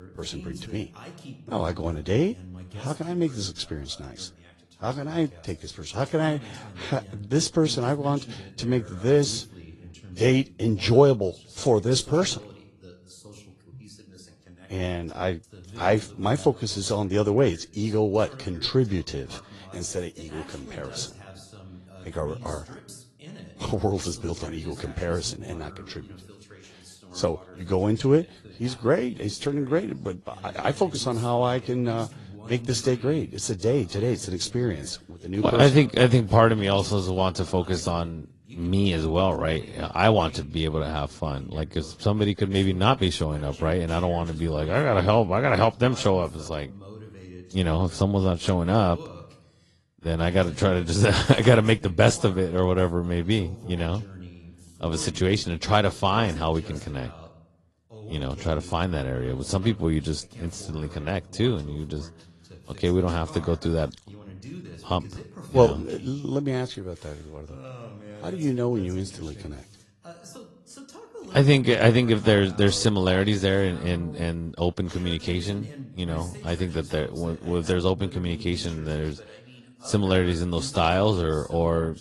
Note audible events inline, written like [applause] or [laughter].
person bring to me?" No, I go on a date. How can I make this experience nice? How can I take this person? How can I ha, this person? I want to make this date enjoyable for this person. And I, I, my focus is on the other way. It's ego, what contributive instead of ego comparison. I think our our world is built on ego comparison and not contributive. So you go into it. He's great. He's turning great. But I, I focus on how I can uh, make this day great. It's a day. Today, it's an experience with a new well, person. I think. I think part of me also is to want to focus on me as well, right? I want to be able to have fun. Like if somebody could maybe not be showing up, right? And I don't want to be like, I gotta help. I gotta help them show up. It's like, you know, if someone's not showing up, then I gotta try to just. [laughs] I gotta make the best of it or whatever it may be, you know. Of a situation to try to find how we can connect, you know, try to find that area. With some people, you just instantly connect too, and you just okay, we don't have to go through that hump. Well, know. let me ask you about that Eduardo. How do you know when you instantly connect? I think I think if there's there's similarities there and and and open communication, you know, I think that there when, when there's open communication, there's similarities in those styles or or